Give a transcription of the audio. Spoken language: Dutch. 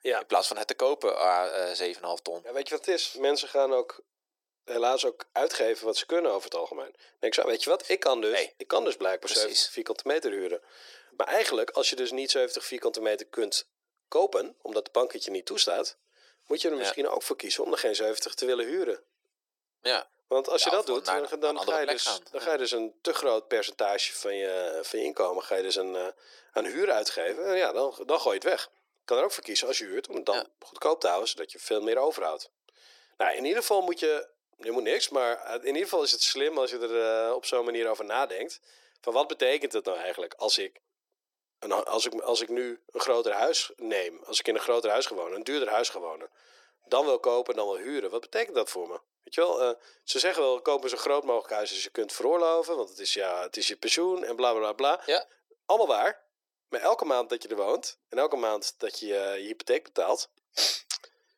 Ja. In plaats van het te kopen uh, 7,5 ton. Ja, weet je wat het is? Mensen gaan ook helaas ook uitgeven wat ze kunnen over het algemeen. Denk zo, weet je wat? Ik kan dus, hey. ik kan dus blijkbaar Precies. 70 vierkante meter huren. Maar eigenlijk, als je dus niet 70 vierkante meter kunt kopen. omdat het banketje niet toestaat. moet je er misschien ja. ook voor kiezen om er geen 70 te willen huren. Ja. Want als ja, je dat doet, naar, dan, naar dan, ga, je dus, dan ja. ga je dus een te groot percentage van je van je inkomen. Ga je dus een, een huur uitgeven. En ja, dan, dan gooi je het weg. Ik kan er ook voor kiezen als je huurt, om het dan ja. goedkoop te houden, zodat je veel meer overhoudt. Nou, in ieder geval moet je. je moet niks, maar in ieder geval is het slim als je er uh, op zo'n manier over nadenkt. Van wat betekent het nou eigenlijk als ik als ik, als ik nu een groter huis neem, als ik in een groter huis gewoon, een duurder huis huisgewoner, dan wil kopen en dan wil huren. Wat betekent dat voor me? Weet je wel, uh, ze zeggen wel: kopen zo groot mogelijk huis als je kunt veroorloven, want het is, ja, het is je pensioen en bla, bla bla bla. Ja. Allemaal waar. Maar elke maand dat je er woont, en elke maand dat je uh, je hypotheek betaalt,